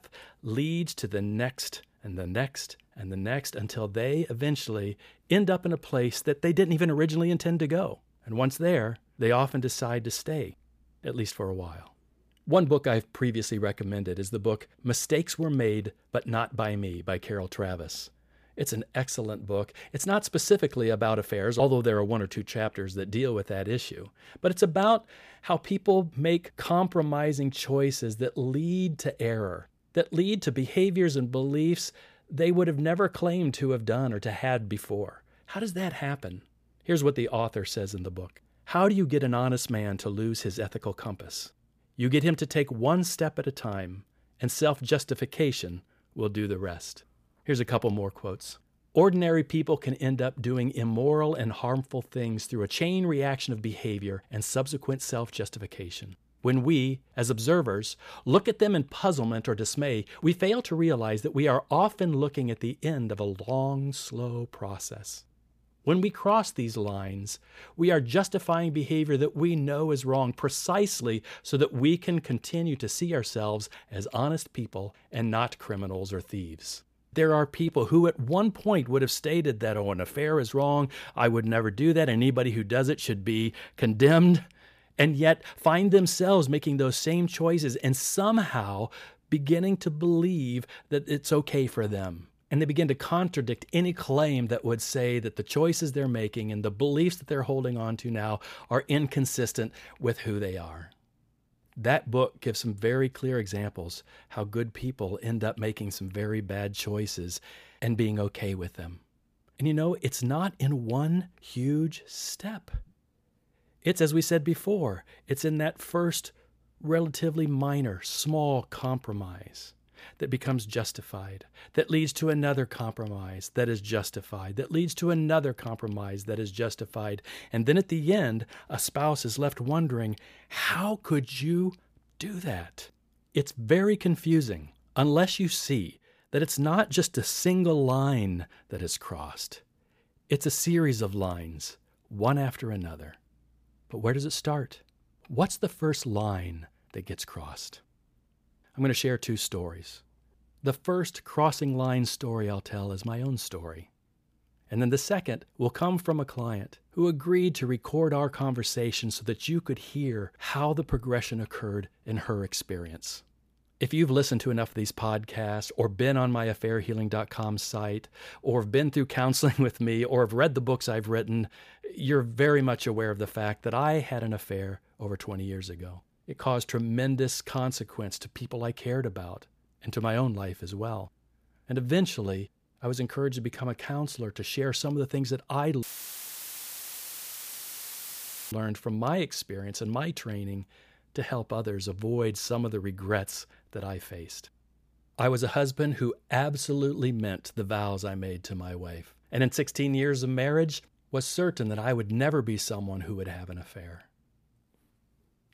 leads to the next and the next and the next until they eventually end up in a place that they didn't even originally intend to go. And once there, they often decide to stay, at least for a while. One book I've previously recommended is the book Mistakes Were Made But Not by Me by Carol Travis. It's an excellent book. It's not specifically about affairs, although there are one or two chapters that deal with that issue. But it's about how people make compromising choices that lead to error, that lead to behaviors and beliefs they would have never claimed to have done or to had before. How does that happen? Here's what the author says in the book How do you get an honest man to lose his ethical compass? You get him to take one step at a time, and self justification will do the rest. Here's a couple more quotes. Ordinary people can end up doing immoral and harmful things through a chain reaction of behavior and subsequent self justification. When we, as observers, look at them in puzzlement or dismay, we fail to realize that we are often looking at the end of a long, slow process. When we cross these lines, we are justifying behavior that we know is wrong precisely so that we can continue to see ourselves as honest people and not criminals or thieves. There are people who, at one point, would have stated that, oh, an affair is wrong, I would never do that, anybody who does it should be condemned, and yet find themselves making those same choices and somehow beginning to believe that it's okay for them. And they begin to contradict any claim that would say that the choices they're making and the beliefs that they're holding on to now are inconsistent with who they are. That book gives some very clear examples how good people end up making some very bad choices and being okay with them. And you know, it's not in one huge step, it's as we said before, it's in that first relatively minor, small compromise. That becomes justified, that leads to another compromise that is justified, that leads to another compromise that is justified. And then at the end, a spouse is left wondering, how could you do that? It's very confusing unless you see that it's not just a single line that is crossed. It's a series of lines, one after another. But where does it start? What's the first line that gets crossed? I'm going to share two stories. The first crossing line story I'll tell is my own story. And then the second will come from a client who agreed to record our conversation so that you could hear how the progression occurred in her experience. If you've listened to enough of these podcasts, or been on my affairhealing.com site, or have been through counseling with me, or have read the books I've written, you're very much aware of the fact that I had an affair over 20 years ago it caused tremendous consequence to people i cared about and to my own life as well and eventually i was encouraged to become a counselor to share some of the things that i learned from my experience and my training to help others avoid some of the regrets that i faced i was a husband who absolutely meant the vows i made to my wife and in 16 years of marriage was certain that i would never be someone who would have an affair